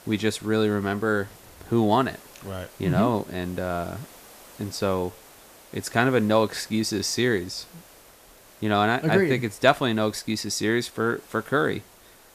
We just really remember who won it right you know mm-hmm. and uh and so it's kind of a no excuses series you know and i, I think it's definitely a no excuses series for for curry